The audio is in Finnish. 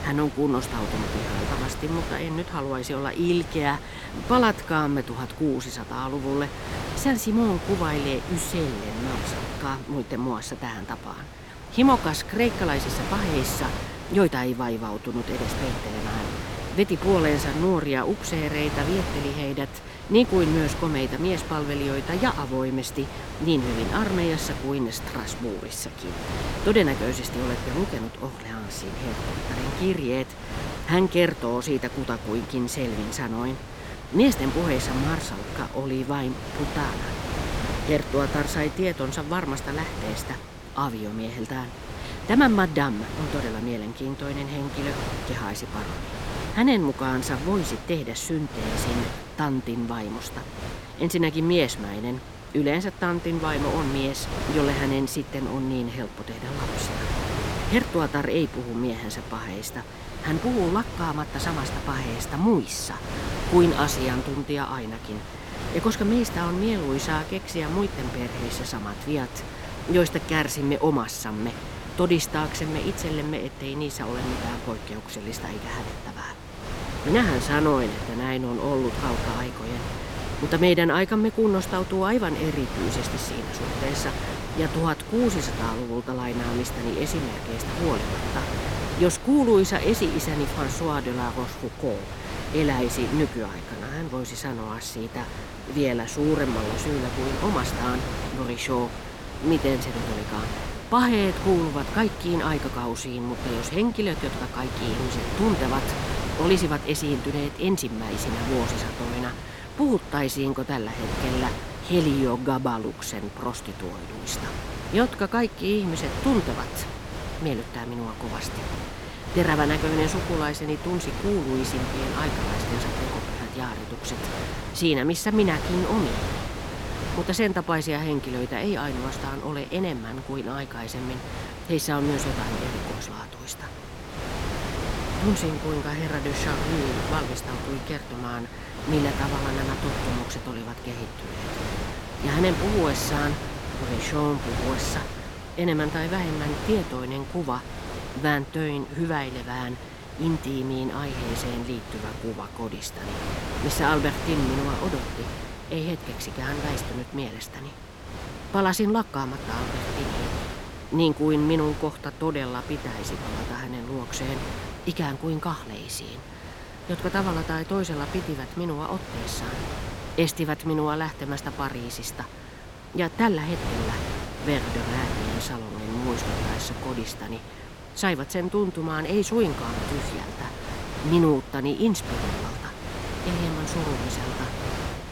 Hän on kunnostautunut ihailtavasti, mutta en nyt haluaisi olla ilkeä. Palatkaamme 1600-luvulle. Sän Simon kuvailee Ysellen marsalkkaa muiden muassa tähän tapaan. Himokas kreikkalaisissa paheissa, joita ei vaivautunut edes peittelemään. Veti puoleensa nuoria upseereita, vietteli heidät, niin kuin myös komeita miespalvelijoita ja avoimesti, niin hyvin armeijassa kuin Strasbourgissakin. Todennä- todennäköisesti olette lukenut Orleansin hertuattaren kirjeet. Hän kertoo siitä kutakuinkin selvin sanoin. Miesten puheissa Marsalkka oli vain putana. Herttuatar sai tietonsa varmasta lähteestä aviomieheltään. Tämä madame on todella mielenkiintoinen henkilö, kehaisi paroni. Hänen mukaansa voisi tehdä synteesin tantin vaimosta. Ensinnäkin miesmäinen, Yleensä tantin vaimo on mies, jolle hänen sitten on niin helppo tehdä lapsia. Hertuatar ei puhu miehensä paheista. Hän puhuu lakkaamatta samasta paheesta muissa kuin asiantuntija ainakin. Ja koska meistä on mieluisaa keksiä muiden perheissä samat viat, joista kärsimme omassamme, todistaaksemme itsellemme, ettei niissä ole mitään poikkeuksellista eikä hävettävää. Minähän sanoin, että näin on ollut kautta aikojen. Mutta meidän aikamme kunnostautuu aivan erityisesti siinä suhteessa, ja 1600-luvulta lainaamistani esimerkkeistä huolimatta, jos kuuluisa esi-isäni François de la Rochefoucauld eläisi nykyaikana, hän voisi sanoa siitä vielä suuremmalla syyllä kuin omastaan Brichot, Miten se nyt olikaan? Paheet kuuluvat kaikkiin aikakausiin, mutta jos henkilöt, jotka kaikki ihmiset tuntevat, olisivat esiintyneet ensimmäisinä vuosisatoina, puhuttaisiinko tällä hetkellä Heliogabaluksen prostituoiduista? Jotka kaikki ihmiset tuntevat, miellyttää minua kovasti. Terävänäköinen sukulaiseni tunsi kuuluisimpien aikalaistensa tekopyhät jaaritukset, siinä missä minäkin omieni. Mutta sen tapaisia henkilöitä ei ainoastaan ole enemmän kuin aikaisemmin, heissä on myös jotain erikoislaatuista. Tunsin, kuinka herra de Charlie valmistautui kertomaan, millä tavalla nämä tottumukset olivat kehittyneet. Ja hänen puhuessaan, Brison puhuessa, enemmän tai vähemmän tietoinen kuva, Vääntöin hyväilevään, intiimiin aiheeseen liittyvä kuva kodistani, missä Albertin minua odotti, ei hetkeksikään väistynyt mielestäni. Palasin lakkaamatta Albertiniin, niin kuin minun kohta todella pitäisi palata hänen luokseen ikään kuin kahleisiin, jotka tavalla tai toisella pitivät minua otteessaan, estivät minua lähtemästä Pariisista, ja tällä hetkellä Verderäänien salongin muistuttaessa kodistani. Saivat sen tuntumaan ei suinkaan tyhjältä, minuuttani inspiroivalta ja hieman surulliselta,